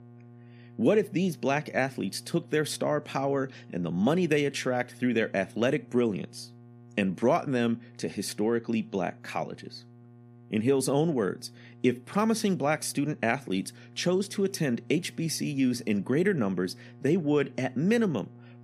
What if these black athletes took their star power and the money they attract through their athletic brilliance and brought them to historically black colleges? In Hill's own words, if promising black student athletes chose to attend HBCUs in greater numbers, they would at minimum